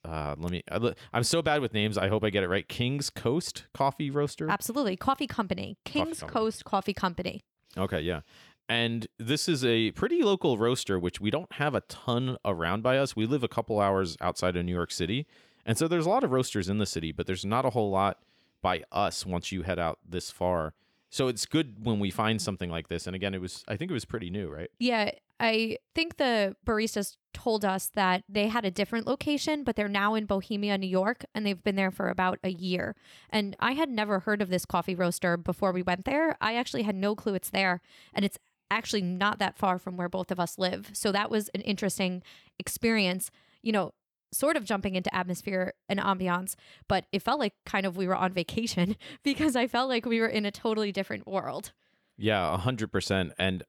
let me, I'm so bad with names. I hope I get it right. Kings Coast Coffee Roaster. Absolutely. Coffee Company. Kings coffee company. Coast Coffee Company. Okay, yeah. And this is a pretty local roaster, which we don't have a ton around by us. We live a couple hours outside of New York City. And so there's a lot of roasters in the city, but there's not a whole lot by us once you head out this far so it's good when we find something like this and again it was i think it was pretty new right yeah i think the baristas told us that they had a different location but they're now in bohemia new york and they've been there for about a year and i had never heard of this coffee roaster before we went there i actually had no clue it's there and it's actually not that far from where both of us live so that was an interesting experience you know sort of jumping into atmosphere and ambiance but it felt like kind of we were on vacation because i felt like we were in a totally different world yeah 100% and